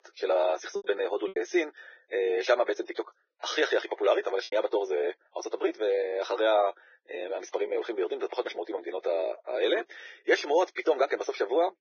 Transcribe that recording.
של הסכסוך בין הודו לסין, שם בעצם טיק טוק הכי הכי הכי פופולרית, אבל השנייה בתור זה ארה״ב, ואחריה... המספרים הולכים ויורדים וזה פחות משמעותי במדינות האלה. Mm-hmm. יש שמועות פתאום, גם כן בסוף שבוע,